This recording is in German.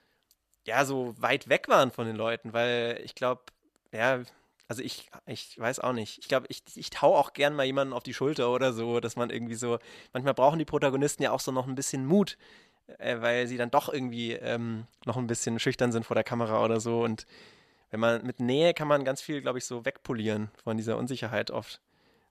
ja, so weit weg waren von den Leuten, weil ich glaube, ja, also, ich, ich weiß auch nicht. Ich glaube, ich hau ich auch gern mal jemanden auf die Schulter oder so, dass man irgendwie so. Manchmal brauchen die Protagonisten ja auch so noch ein bisschen Mut, äh, weil sie dann doch irgendwie ähm, noch ein bisschen schüchtern sind vor der Kamera oder so. Und wenn man mit Nähe kann man ganz viel, glaube ich, so wegpolieren von dieser Unsicherheit oft,